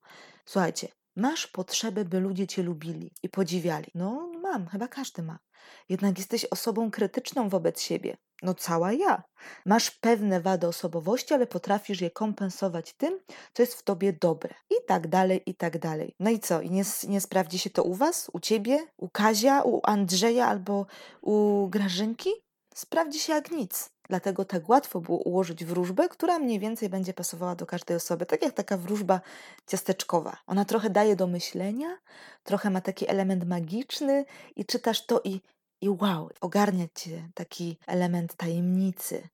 Słuchajcie, masz potrzeby by ludzie cię lubili i podziwiali. No. Mam, chyba każdy ma. Jednak jesteś osobą krytyczną wobec siebie. No cała ja. Masz pewne wady osobowości, ale potrafisz je kompensować tym, co jest w Tobie dobre. I tak dalej i tak dalej. No i co? I nie, nie sprawdzi się to u was, u Ciebie, u Kazia, u Andrzeja albo u Grażynki? Sprawdzi się jak nic? Dlatego tak łatwo było ułożyć wróżbę, która mniej więcej będzie pasowała do każdej osoby. Tak jak taka wróżba ciasteczkowa. Ona trochę daje do myślenia, trochę ma taki element magiczny, i czytasz to i, i wow. Ogarnia ci taki element tajemnicy,